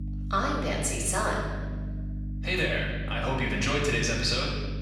I'm Nancy Sun. Hey there. I hope you've enjoyed today's episode.